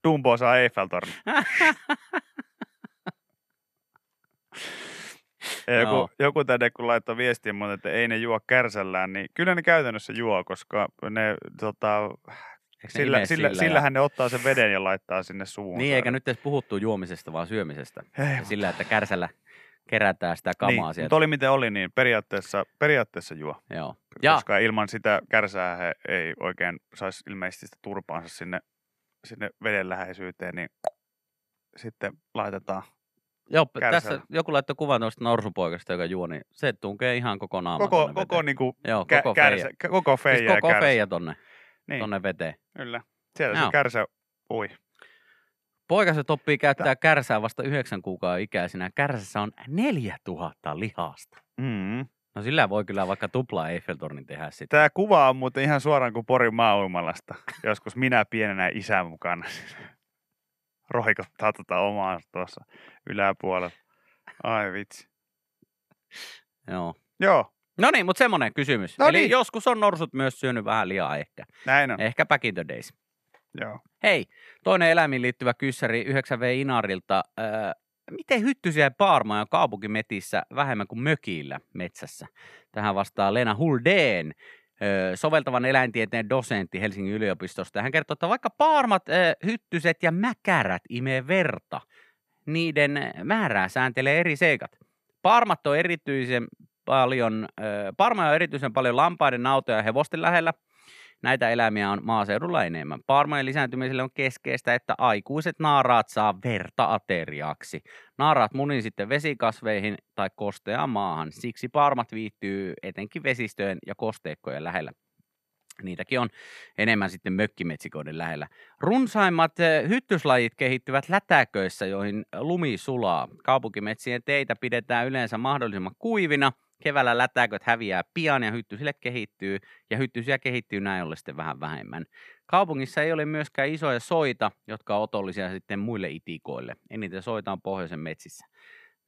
Tumpoosaa Eiffeltorn. Joku tänne kun laittaa viestiä, että ei ne juo kärsellään, niin kyllä ne käytännössä juo, koska ne. Sillähän ne, sillä, sillä, ja sillä ne ottaa sen veden ja laittaa sinne suuhun. Niin, timeline. eikä nyt edes puhuttu juomisesta, vaan syömisestä. Ja sillä, että kärsällä kerätään sitä kamaa sieltä. Niin oli miten oli, niin periaatteessa juo. Joo. Koska ja. ilman sitä kärsää he ei oikein saisi ilmeisesti turpaansa sinne sinne veden läheisyyteen, niin sitten laitetaan. Joo, tässä joku laittoi kuvan noista norsupoikasta, joka juoni. Niin se tunkee ihan kokonaan. Koko, koko, koko niin kuin Joo, koko feija. Kärsä, kärsä, koko feija siis koko feija tonne, niin. tonne veteen. Kyllä. Siellä no. se kärsä ui. Poikaset oppii käyttää Tätä. kärsää vasta yhdeksän kuukauden ikäisenä. Kärsässä on neljä tuhatta lihasta. mm No sillä voi kyllä vaikka tuplaa Eiffeltornin tehdä sitten. Tämä kuva on muuten ihan suoraan kuin Pori maailmanlasta. Joskus minä pienenä isän mukana rohikottaa tuota omaa tuossa yläpuolella. Ai vitsi. Joo. Joo. No niin, mutta semmoinen kysymys. No Eli niin. joskus on norsut myös syönyt vähän liaa ehkä. Näin on. Ehkä back in the days. Joo. Hei, toinen elämiin liittyvä kyssäri 9V Inarilta. Äh, Miten hyttysiä paarmaa on kaupunkimetissä vähemmän kuin mökillä metsässä? Tähän vastaa Lena Huldeen, soveltavan eläintieteen dosentti Helsingin yliopistosta. Hän kertoo, että vaikka parmat, hyttyset ja mäkärät imee verta, niiden määrää sääntelee eri seikat. Parmat on erityisen paljon, on erityisen paljon lampaiden, autoja ja hevosten lähellä, Näitä eläimiä on maaseudulla enemmän. Parmojen lisääntymiselle on keskeistä, että aikuiset naaraat saa verta ateriaksi. Naaraat munin sitten vesikasveihin tai kosteaan maahan. Siksi parmat viittyy etenkin vesistöjen ja kosteikkojen lähellä. Niitäkin on enemmän sitten mökkimetsikoiden lähellä. Runsaimmat hyttyslajit kehittyvät lätäköissä, joihin lumi sulaa. Kaupunkimetsien teitä pidetään yleensä mahdollisimman kuivina – keväällä lätäköt häviää pian ja hyttysille kehittyy ja hyttysiä kehittyy näin ollen sitten vähän vähemmän. Kaupungissa ei ole myöskään isoja soita, jotka ovat otollisia sitten muille itikoille. Eniten soita on pohjoisen metsissä.